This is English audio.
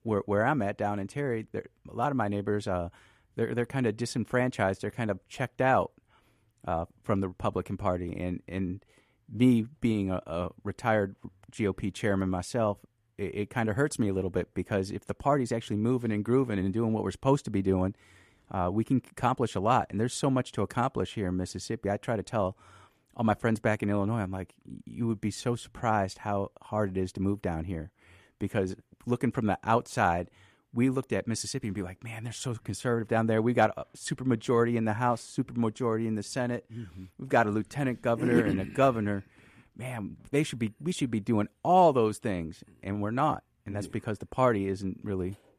where, where i'm at down in terry there, a lot of my neighbors uh, they're, they're kind of disenfranchised they're kind of checked out uh, from the republican party and, and me being a, a retired gop chairman myself it, it kind of hurts me a little bit because if the party's actually moving and grooving and doing what we're supposed to be doing, uh, we can accomplish a lot. And there's so much to accomplish here in Mississippi. I try to tell all my friends back in Illinois, I'm like, you would be so surprised how hard it is to move down here. Because looking from the outside, we looked at Mississippi and be like, man, they're so conservative down there. We got a super majority in the House, super majority in the Senate. Mm-hmm. We've got a lieutenant governor and a governor. Man, they should be. We should be doing all those things, and we're not. And that's yeah. because the party isn't really